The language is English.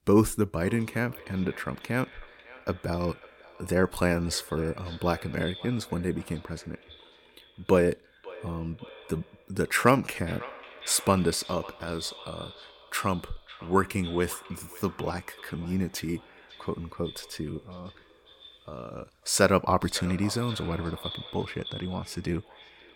both the Biden camp and the Trump camp about their plans for um, black Americans when they became president. But um, the, the Trump camp spun this up as uh, Trump working with the black community, quote unquote, to uh, uh, set up opportunity zones or whatever the fucking bullshit that he wants to do